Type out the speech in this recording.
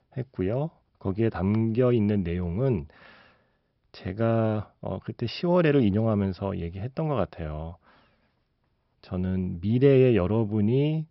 했고요 거기에 담겨 있는 내용은 제가 어 그때 10월에를 인용하면서 얘기했던 것 같아요. 저는 미래의 여러분이